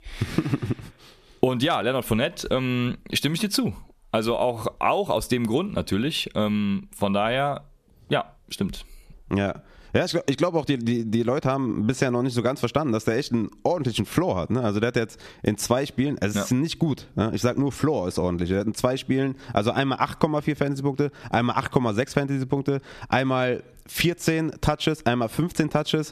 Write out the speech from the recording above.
und ja, Leonard Fournette, ähm, stimme ich dir zu. Also auch, auch aus dem Grund natürlich. Ähm, von daher, ja, stimmt. Ja. ja, ich glaube glaub auch, die, die, die Leute haben bisher noch nicht so ganz verstanden, dass der echt einen ordentlichen Floor hat. Ne? Also, der hat jetzt in zwei Spielen, also ja. es ist nicht gut. Ne? Ich sage nur, Floor ist ordentlich. Er hat in zwei Spielen, also einmal 8,4 Fantasy-Punkte, einmal 8,6 Fantasy-Punkte, einmal 14 Touches, einmal 15 Touches,